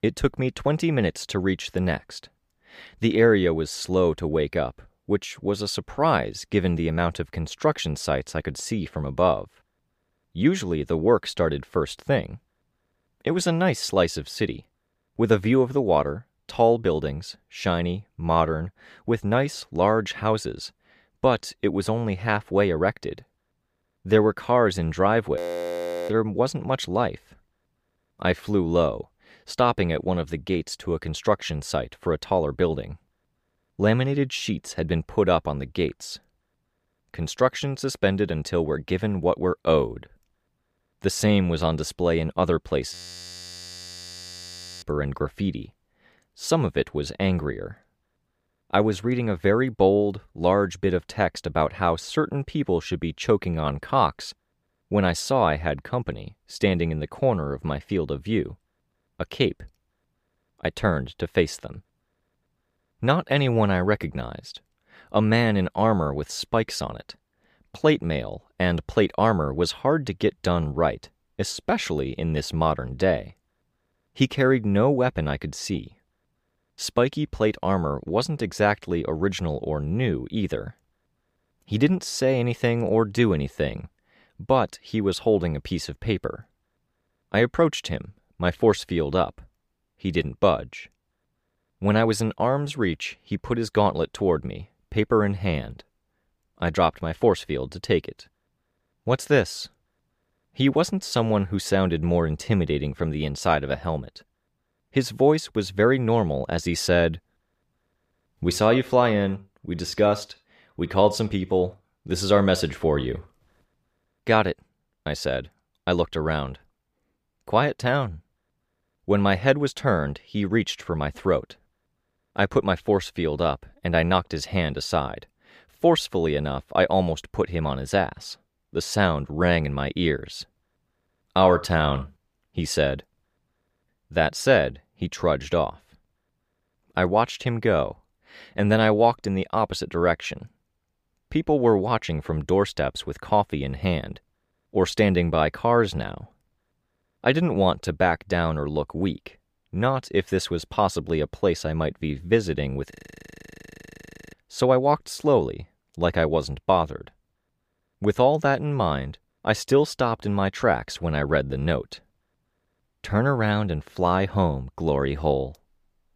It took me twenty minutes to reach the next. The area was slow to wake up. Which was a surprise given the amount of construction sites I could see from above. Usually the work started first thing. It was a nice slice of city, with a view of the water, tall buildings, shiny, modern, with nice large houses, but it was only halfway erected. There were cars in driveways, there wasn't much life. I flew low, stopping at one of the gates to a construction site for a taller building. Laminated sheets had been put up on the gates. Construction suspended until we're given what we're owed. The same was on display in other places, paper and graffiti. Some of it was angrier. I was reading a very bold, large bit of text about how certain people should be choking on cocks, when I saw I had company, standing in the corner of my field of view, a cape. I turned to face them. Not anyone I recognized. A man in armor with spikes on it. Plate mail and plate armor was hard to get done right, especially in this modern day. He carried no weapon I could see. Spiky plate armor wasn't exactly original or new either. He didn't say anything or do anything, but he was holding a piece of paper. I approached him, my force field up. He didn't budge. When I was in arm's reach, he put his gauntlet toward me, paper in hand. I dropped my force field to take it. What's this? He wasn't someone who sounded more intimidating from the inside of a helmet. His voice was very normal as he said, We saw you fly in, we discussed, we called some people. This is our message for you. Got it, I said. I looked around. Quiet town. When my head was turned, he reached for my throat. I put my force field up and I knocked his hand aside forcefully enough I almost put him on his ass the sound rang in my ears our town he said that said he trudged off i watched him go and then i walked in the opposite direction people were watching from doorsteps with coffee in hand or standing by cars now i didn't want to back down or look weak not if this was possibly a place I might be visiting with so I walked slowly, like I wasn't bothered. With all that in mind, I still stopped in my tracks when I read the note. Turn around and fly home, glory hole.